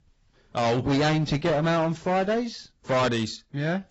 oh, we aim to get them out on Fridays. Fridays, yeah.